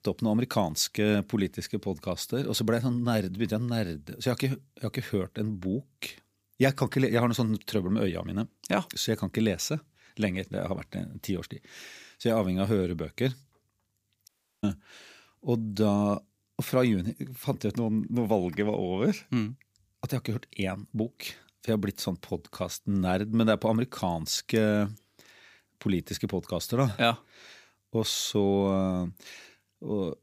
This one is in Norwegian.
opp noen amerikanske politiske podkaster. Så ble jeg sånn nerde. Nerd. Så jeg har, ikke, jeg har ikke hørt en bok Jeg, kan ikke, jeg har noe trøbbel med øya mine, ja. så jeg kan ikke lese lenge. Ti så jeg er avhengig av å høre bøker. Uh, og da, fra juni, fant jeg ut når valget var over, mm. at jeg har ikke hørt én bok. For jeg har blitt sånn podkastnerd. Men det er på amerikanske politiske podkaster, da. Ja. Og så og,